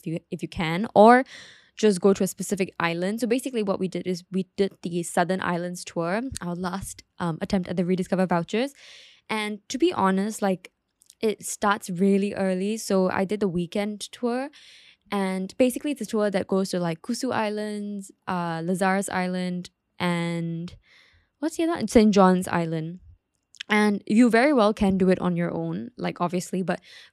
you if you can or just go to a specific island so basically what we did is we did the southern islands tour our last um, attempt at the rediscover vouchers and to be honest like it starts really early so i did the weekend tour and basically it's a tour that goes to like kusu islands uh, lazarus island and what's the other in st john's island and you very well can do it on your own like obviously but